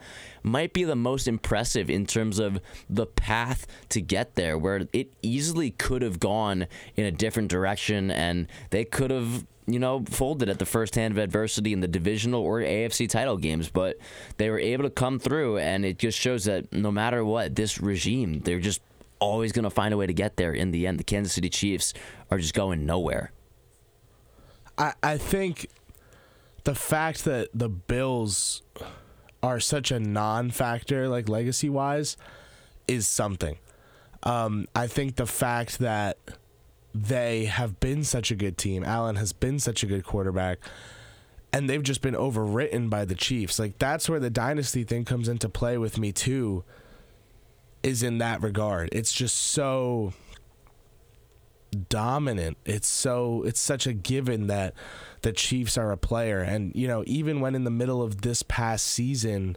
might be the most impressive in terms of the path to get there, where it easily could have gone in a different direction and they could have, you know, folded at the first hand of adversity in the divisional or AFC title games. But they were able to come through, and it just shows that no matter what this regime, they're just always going to find a way to get there in the end. The Kansas City Chiefs are just going nowhere. I I think the fact that the Bills are such a non-factor, like legacy wise, is something. Um, I think the fact that they have been such a good team, Allen has been such a good quarterback and they've just been overwritten by the chiefs. Like that's where the dynasty thing comes into play with me too is in that regard. It's just so dominant. It's so it's such a given that the chiefs are a player and you know even when in the middle of this past season